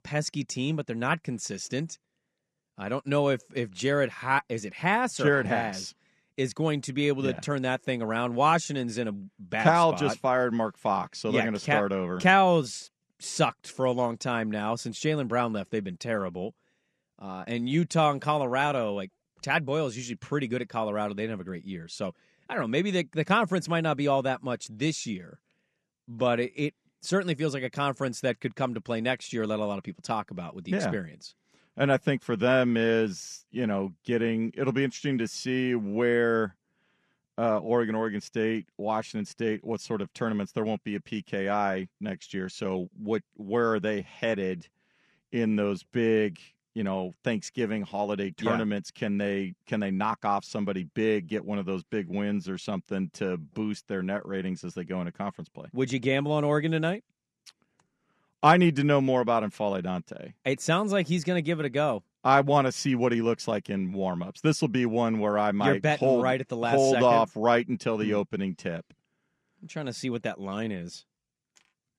pesky team, but they're not consistent. I don't know if, if Jared has. Is it has or Jared has? is going to be able yeah. to turn that thing around. Washington's in a bad Cowell spot. Cal just fired Mark Fox, so yeah, they're going to Cap- start over. Cal's sucked for a long time now. Since Jalen Brown left, they've been terrible. Uh, and Utah and Colorado, like, Tad Boyle, is usually pretty good at Colorado. They didn't have a great year. So, I don't know, maybe the, the conference might not be all that much this year. But it, it certainly feels like a conference that could come to play next year, that a lot of people talk about with the yeah. experience and i think for them is you know getting it'll be interesting to see where uh, oregon oregon state washington state what sort of tournaments there won't be a pki next year so what where are they headed in those big you know thanksgiving holiday tournaments yeah. can they can they knock off somebody big get one of those big wins or something to boost their net ratings as they go into conference play would you gamble on oregon tonight I need to know more about Infale dante it sounds like he's gonna give it a go. I want to see what he looks like in warm ups. This will be one where I might hold right at the last hold off right until the opening tip. I'm trying to see what that line is